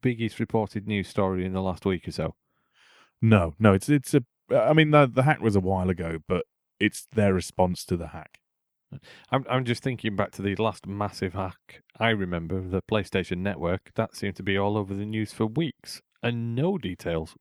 biggest reported news story in the last week or so. No, no, it's it's a I mean the the hack was a while ago, but it's their response to the hack. I'm, I'm just thinking back to the last massive hack I remember, the PlayStation Network. That seemed to be all over the news for weeks, and no details